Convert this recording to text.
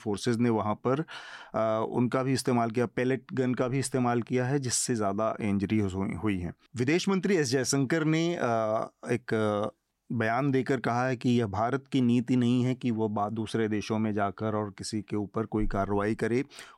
forces ने वहाँ पर उनका भी इस्तेमाल किया पैलेट गन का भी इस्तेमाल किया है जिससे ज़्यादा इंजरी हुई हैं विदेश मंत्री एस जयशंकर ने एक बयान देकर कहा है कि यह भारत की नीति नहीं है कि वह बात दूसरे देशों में जाकर और किसी के ऊपर कोई कार्रवाई करे